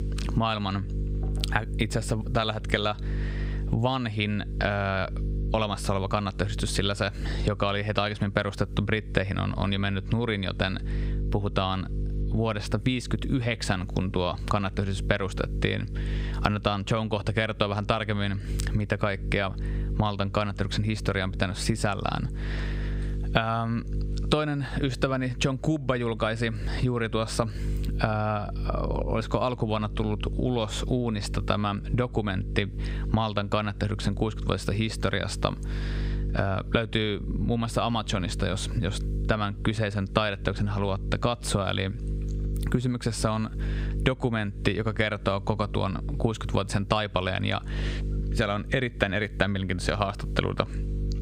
maailman itse asiassa tällä hetkellä vanhin Olemassa oleva kannattajyhdistys, sillä se, joka oli heti aikaisemmin perustettu britteihin, on, on jo mennyt nurin, joten puhutaan vuodesta 1959, kun tuo kannattajyhdistys perustettiin. Annetaan John kohta kertoa vähän tarkemmin, mitä kaikkea Maltan kannattajuksen historia on pitänyt sisällään. Öö, toinen ystäväni, John Kubba, julkaisi juuri tuossa, öö, olisiko alkuvuonna tullut ulos uunista tämä dokumentti. Maltan kannattehdyksen 60-vuotisesta historiasta. Öö, löytyy muun mm. muassa Amazonista, jos, jos, tämän kyseisen taidettauksen haluatte katsoa. Eli kysymyksessä on dokumentti, joka kertoo koko tuon 60-vuotisen taipaleen. Ja siellä on erittäin, erittäin mielenkiintoisia haastatteluita.